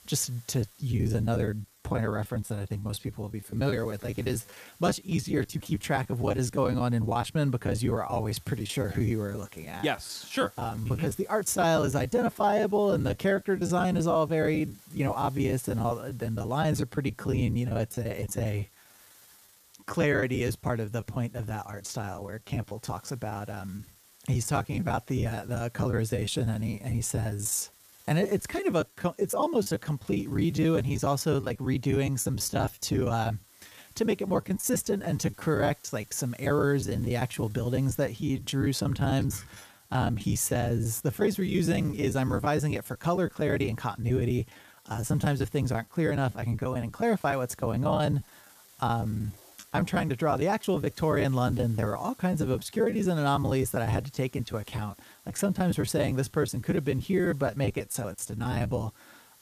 just to use another point of reference that I think most people will be familiar with like it is much easier to keep track of what is going on in Watchmen because you are always pretty sure who you are looking at. Yes, sure. Um mm-hmm. because the art style is identifiable and the character design is all very, you know, obvious and all and the lines are pretty clean, you know, it's a it's a clarity is part of the point of that art style where Campbell talks about um he's talking about the uh, the colorization and he and he says and it's kind of a, it's almost a complete redo, and he's also like redoing some stuff to, uh, to make it more consistent and to correct like some errors in the actual buildings that he drew. Sometimes, um, he says the phrase we're using is, "I'm revising it for color clarity and continuity." Uh, sometimes, if things aren't clear enough, I can go in and clarify what's going on. Um, i'm trying to draw the actual victorian london there are all kinds of obscurities and anomalies that i had to take into account like sometimes we're saying this person could have been here but make it so it's deniable